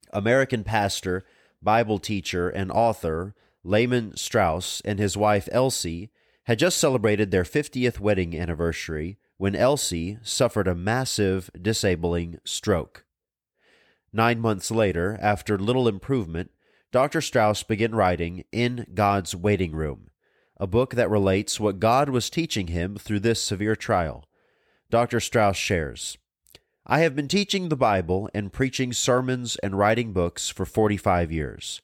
American pastor, Bible teacher, and author, Layman Strauss and his wife Elsie had just celebrated their fiftieth wedding anniversary when Elsie suffered a massive disabling stroke. Nine months later, after little improvement, Dr. Strauss began writing *In God's Waiting Room*, a book that relates what God was teaching him through this severe trial. Dr. Strauss shares. I have been teaching the Bible and preaching sermons and writing books for forty-five years.